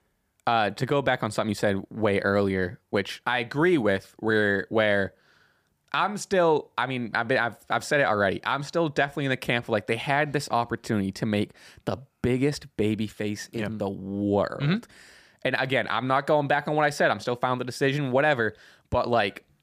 uh, to go back on something you said way earlier, which I agree with, where where I'm still, I mean, I've, been, I've I've said it already. I'm still definitely in the camp of like they had this opportunity to make the biggest baby face yep. in the world, mm-hmm. and again, I'm not going back on what I said. I'm still found the decision, whatever, but like.